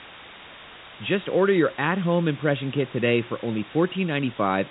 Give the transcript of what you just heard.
Just order your at home impression kit today for only